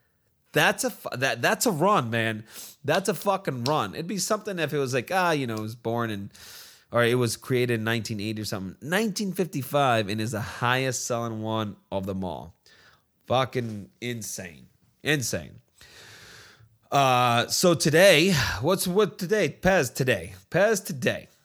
that's a that, that's a run man that's a fucking run it'd be something if it was like ah you know it was born in Alright, it was created in 1980 or something. 1955 and is the highest selling one of them all. Fucking insane. Insane. Uh so today, what's what today? Pez today. Pez today.